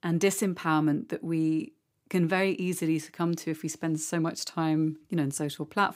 and disempowerment that we can very easily succumb to if we spend so much time, you know, in social